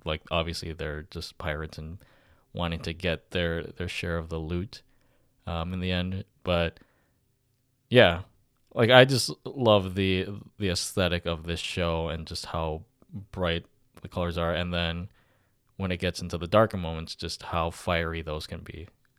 like obviously they're just pirates and wanting to get their their share of the loot um, in the end. But yeah like i just love the the aesthetic of this show and just how bright the colors are and then when it gets into the darker moments just how fiery those can be